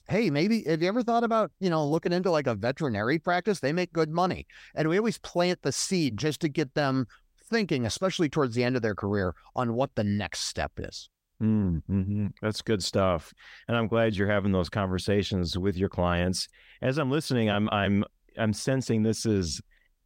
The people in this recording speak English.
hey maybe have you ever thought about you know looking into like a veterinary practice they make good money and we always plant the seed just to get them thinking especially towards the end of their career on what the next step is mm-hmm. that's good stuff and i'm glad you're having those conversations with your clients as i'm listening i'm i'm i'm sensing this is